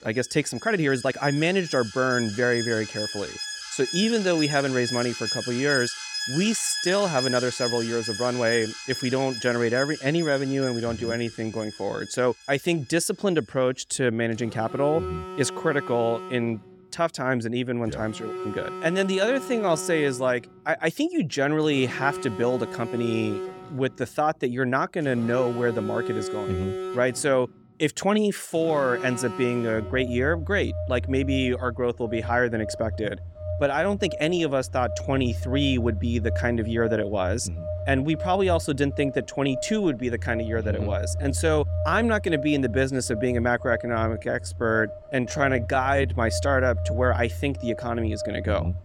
i guess take some credit here is like i managed our burn very very carefully so even though we haven't raised money for a couple of years we still have another several years of runway if we don't generate every, any revenue and we don't do anything going forward so i think disciplined approach to managing capital mm-hmm. is critical in tough times and even when yeah. times are looking good and then the other thing i'll say is like I, I think you generally have to build a company with the thought that you're not going to know where the market is going mm-hmm. right so if 24 ends up being a great year great like maybe our growth will be higher than expected but I don't think any of us thought 23 would be the kind of year that it was. Mm-hmm. And we probably also didn't think that 22 would be the kind of year mm-hmm. that it was. And so I'm not going to be in the business of being a macroeconomic expert and trying to guide my startup to where I think the economy is going to go.